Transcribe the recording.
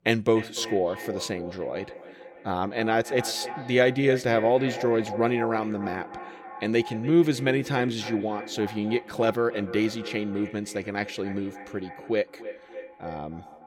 and both score for the same droid um, and it's, it's the idea is to have all these droids running around the map and they can move as many times as you want. So if you can get clever and daisy chain movements, they can actually move pretty quick. Um,